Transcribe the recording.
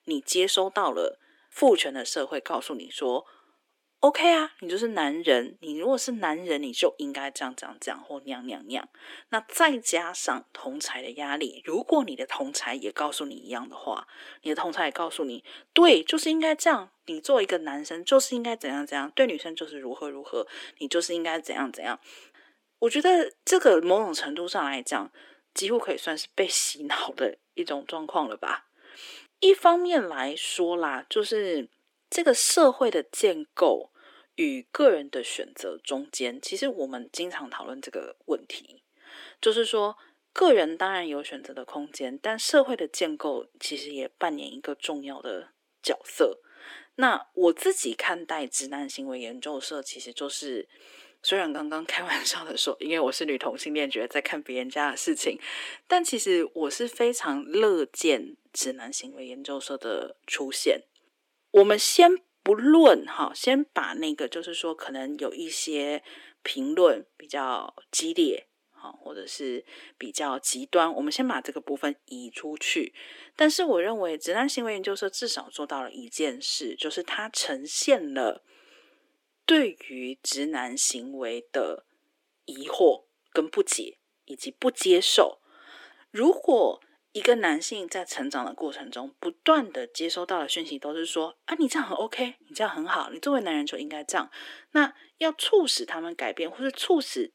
你接收到了父权的社会告诉你说。OK 啊，你就是男人。你如果是男人，你就应该这样这样这样，或那样那样那样。那再加上同才的压力，如果你的同才也告诉你一样的话，你的同才也告诉你，对，就是应该这样。你做一个男生，就是应该怎样怎样；对女生，就是如何如何。你就是应该怎样怎样。我觉得这个某种程度上来讲，几乎可以算是被洗脑的一种状况了吧。一方面来说啦，就是。这个社会的建构与个人的选择中间，其实我们经常讨论这个问题，就是说，个人当然有选择的空间，但社会的建构其实也扮演一个重要的角色。那我自己看待直男行为研究社，其实就是，虽然刚刚开玩笑的说，因为我是女同性恋，觉得在看别人家的事情，但其实我是非常乐见直男行为研究社的出现。我们先不论哈，先把那个就是说，可能有一些评论比较激烈，或者是比较极端，我们先把这个部分移出去。但是，我认为直男行为研究社至少做到了一件事，就是它呈现了对于直男行为的疑惑、跟不解以及不接受。如果一个男性在成长的过程中，不断的接收到的讯息都是说：“啊，你这样很 OK，你这样很好，你作为男人就应该这样。”那要促使他们改变，或是促使